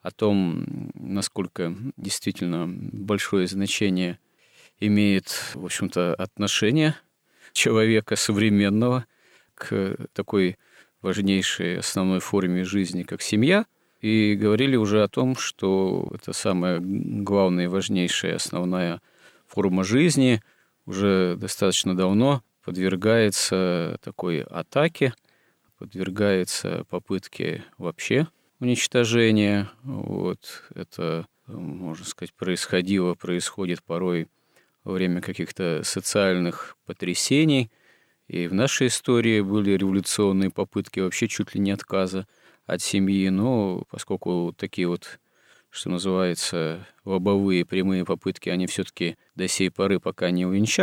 о том, насколько действительно большое значение имеет, в общем-то, отношение человека современного к такой важнейшей основной форме жизни, как семья. И говорили уже о том, что это самая главная и важнейшая основная форма жизни уже достаточно давно подвергается такой атаке, подвергается попытке вообще уничтожения. Вот. Это, можно сказать, происходило, происходит порой во время каких-то социальных потрясений. И в нашей истории были революционные попытки вообще чуть ли не отказа от семьи. Но поскольку такие вот, что называется, лобовые прямые попытки, они все-таки до сей поры пока не